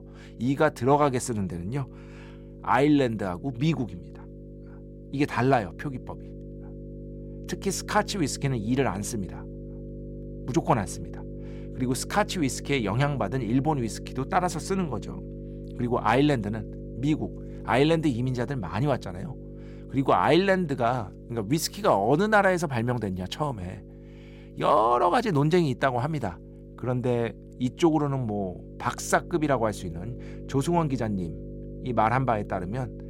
e 가들어가게 쓰는 데는요 아일랜드하고 미국입니다이게 달라요 표기법이 특히 스카치 위스키는 E를 안씁니다 무조건 안 씁니다. 그리고 스카치 위스키에 영향받은 일본 위스키도 따라서 쓰는 거죠. 그리고 아일랜드는 미국, 아일랜드 이민자들 많이 왔잖아요. 그리고 아일랜드가, 그러니까 위스키가 어느 나라에서 발명됐냐, 처음에. 여러 가지 논쟁이 있다고 합니다. 그런데 이쪽으로는 뭐 박사급이라고 할수 있는 조승원 기자님이 말한 바에 따르면